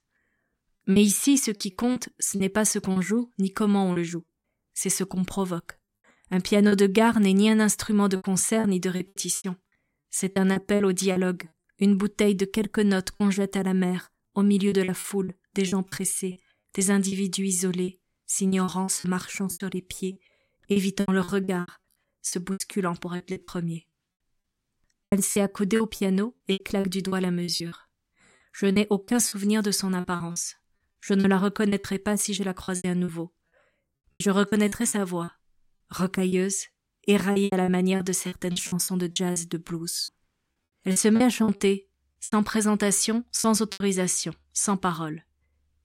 Mais ici, ce qui compte, ce n'est pas ce qu'on joue ni comment on le joue, c'est ce qu'on provoque. Un piano de gare n'est ni un instrument de concert ni de répétition. C'est un appel au dialogue, une bouteille de quelques notes qu'on jette à la mer, au milieu de la foule, des gens pressés, des individus isolés, s'ignorant, se marchant sur les pieds, évitant le regard se bousculant pour être les premiers. Elle s'est accoudée au piano et claque du doigt la mesure. Je n'ai aucun souvenir de son apparence. Je ne la reconnaîtrai pas si je la croisais à nouveau. Mais je reconnaîtrai sa voix, rocailleuse, éraillée à la manière de certaines chansons de jazz, de blues. Elle se met à chanter, sans présentation, sans autorisation, sans parole.